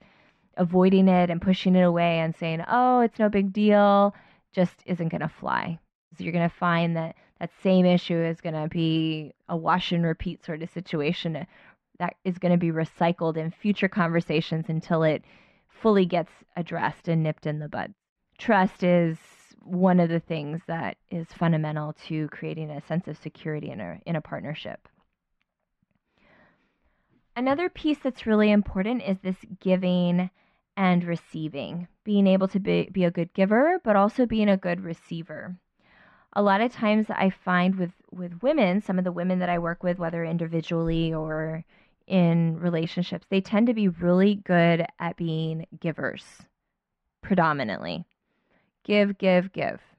avoiding it and pushing it away and saying oh it's no big deal just isn't going to fly so you're going to find that that same issue is going to be a wash and repeat sort of situation that is going to be recycled in future conversations until it fully gets addressed and nipped in the bud Trust is one of the things that is fundamental to creating a sense of security in a, in a partnership. Another piece that's really important is this giving and receiving, being able to be, be a good giver, but also being a good receiver. A lot of times, I find with, with women, some of the women that I work with, whether individually or in relationships, they tend to be really good at being givers predominantly. Give, give, give.